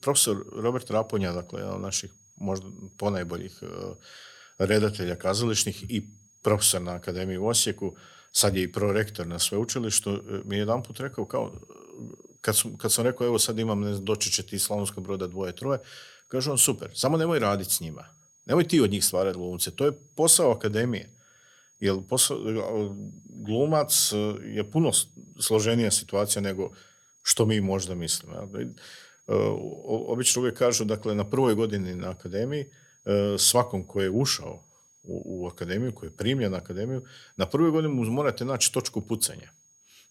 profesor Robert Raponja, dakle, jedan od naših možda ponajboljih uh, redatelja kazališnih i profesor na akademiji u Osijeku, sad je i prorektor na sveučilištu, uh, mi je jedan put rekao kao, uh, kad, su, kad, sam rekao, evo sad imam, ne znam, doći će ti slavonskog broda dvoje, troje, kaže on, super, samo nemoj raditi s njima, nemoj ti od njih stvarati lonce to je posao akademije. Jer posl- glumac je puno s- složenija situacija nego što mi možda mislimo. E, e, obično uvijek kažu, dakle, na prvoj godini na akademiji, e, svakom tko je ušao u, u akademiju, koji je primljen na akademiju, na prvoj godini mu morate naći točku pucanja.